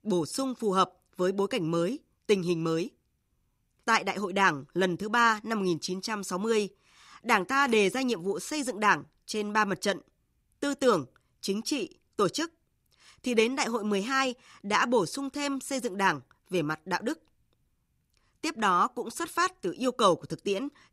bổ sung phù hợp với bối cảnh mới, tình hình mới. Tại Đại hội Đảng lần thứ 3 năm 1960, Đảng ta đề ra nhiệm vụ xây dựng Đảng trên 3 mặt trận: tư tưởng, chính trị, tổ chức. Thì đến Đại hội 12 đã bổ sung thêm xây dựng Đảng về mặt đạo đức. Tiếp đó cũng xuất phát từ yêu cầu của thực tiễn